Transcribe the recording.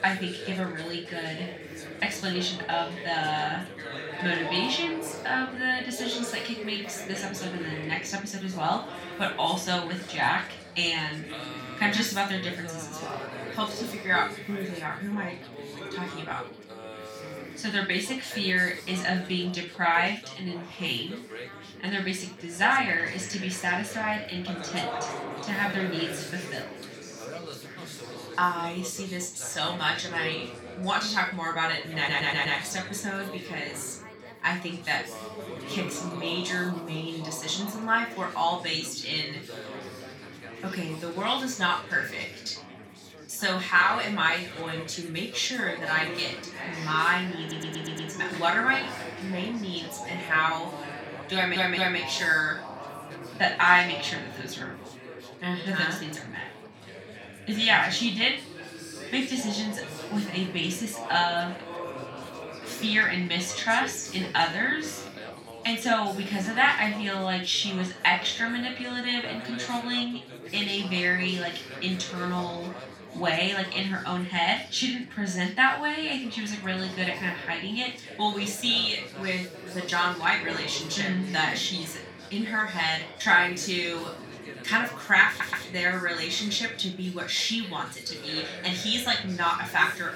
I think give a really good explanation of the. Motivations of the decisions that Kick makes this episode and the next episode as well, but also with Jack and kind of just about their differences as well. Helps you figure out who they are. Who am I talking about? So, their basic fear is of being deprived and in pain, and their basic desire is to be satisfied and content, to have their needs fulfilled. I see this so much, and I want to talk more about it next episode because. I think that kick's major main decisions in life were all based in, okay, the world is not perfect. So how am I going to make sure that I get my needs met? What are my main needs and how do I make sure that I make sure that those are uh-huh. that those needs are met? Is Yeah, she did make decisions with a basis of fear and mistrust in others. And so, because of that, I feel like she was extra manipulative and controlling in a very like internal way, like in her own head. She didn't present that way. I think she was like really good at kind of hiding it. Well, we see with the John White relationship mm-hmm. that she's in her head trying to kind of craft their relationship to be what she wants it to be. And he's like not a factor